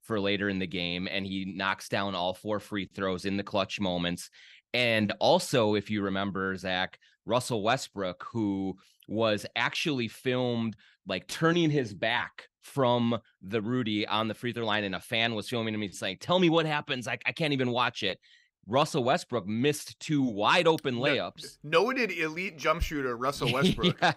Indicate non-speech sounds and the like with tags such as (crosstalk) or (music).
for later in the game, and he knocks down all four free throws in the clutch moments. And also, if you remember, Zach Russell Westbrook, who was actually filmed like turning his back. From the Rudy on the free throw line, and a fan was filming to me saying, Tell me what happens. I, I can't even watch it. Russell Westbrook missed two wide open layups. Yeah. No, did elite jump shooter Russell Westbrook (laughs)